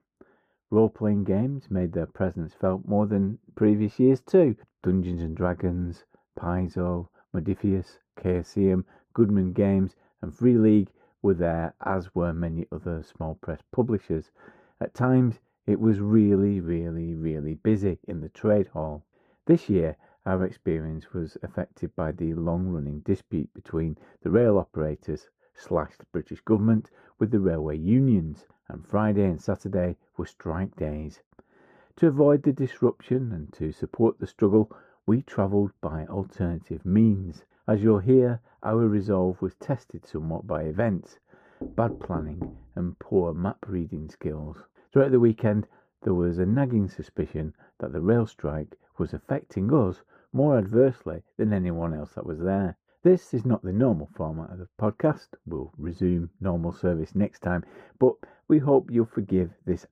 Role-playing games made their presence felt more than previous years too. Dungeons and Dragons, Paizo, Modifius, Chaosium, Goodman Games, and Free League were there as were many other small press publishers at times it was really really really busy in the trade hall this year our experience was affected by the long running dispute between the rail operators slash the british government with the railway unions and friday and saturday were strike days to avoid the disruption and to support the struggle we travelled by alternative means. As you'll hear, our resolve was tested somewhat by events, bad planning and poor map reading skills. Throughout the weekend, there was a nagging suspicion that the rail strike was affecting us more adversely than anyone else that was there. This is not the normal format of the podcast. We'll resume normal service next time, but we hope you'll forgive this